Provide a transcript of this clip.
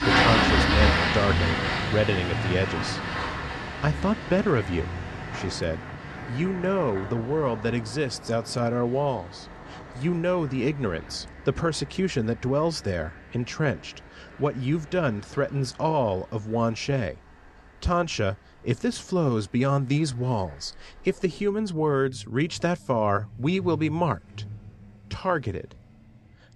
The Toncha's mantle darkened, reddening at the edges. I thought better of you, she said. You know the world that exists outside our walls. You know the ignorance, the persecution that dwells there, entrenched. What you've done threatens all of Wanche. Tansha, if this flows beyond these walls, if the humans' words reach that far, we will be marked, targeted.